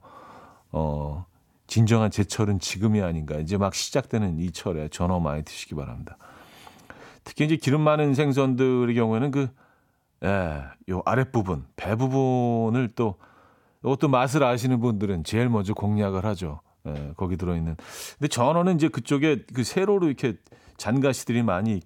어, 진정한 제철은 지금이 아닌가 이제 막 시작되는 이철에 전어 많이 드시기 바랍니다. 특히 이제 기름 많은 생선들의 경우에는 그요아랫 예, 부분 배 부분을 또 이것도 맛을 아시는 분들은 제일 먼저 공략을 하죠. 예, 거기 들어 있는. 근데 전어는 이제 그쪽에 그 세로로 이렇게 잔가시들이 많이